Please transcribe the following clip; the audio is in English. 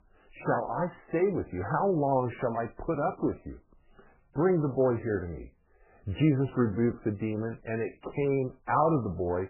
shall I stay with you? How long shall I put up with you? Bring the boy here to me. Jesus rebuked the demon and it came out of the boy